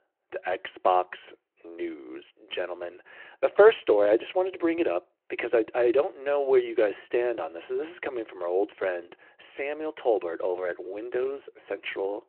to Xbox news, gentlemen. The first story, I just wanted to bring it up because I, I don't know where you guys stand on this. and so This is coming from our old friend Samuel Tolbert over at